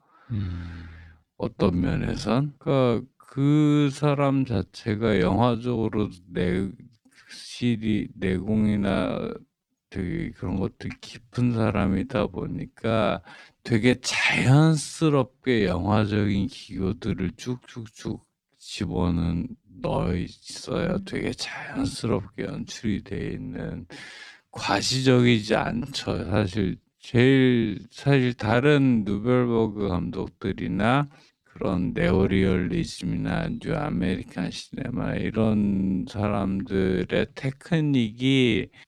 음. 어떤 면에선? 그까그 그러니까 사람 자체가 영화적으로도 내실이, 내공이나 되게 그런 것들 깊은 사람이다 보니까 되게 자연스럽게 영화적인 기교들을 쭉쭉쭉. 집어넣어 있어야 되게 자연스럽게 연출이 돼 있는 과시적이지 않죠 사실 제일 사실 다른 누벨버그 감독들이나 그런 네오리얼리즘이나 뉴 아메리칸 시네마 이런 사람들의 테크닉이